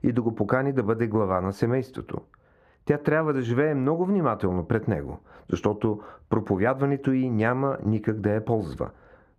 и да го покани да бъде глава на семейството. Тя трябва да живее много внимателно пред Него. Защото проповядването й няма никак да я ползва.